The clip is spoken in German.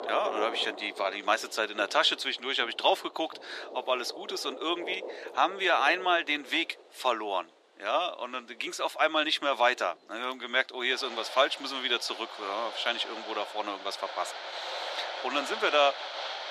Ja, und da habe ich dann die war die meiste Zeit in der Tasche zwischendurch, habe ich drauf geguckt, ob alles gut ist, und irgendwie haben wir einmal den Weg verloren. Ja, und dann ging es auf einmal nicht mehr weiter. Dann haben wir haben gemerkt, oh, hier ist irgendwas falsch, müssen wir wieder zurück. Ja, wahrscheinlich irgendwo da vorne irgendwas verpasst. Und dann sind wir da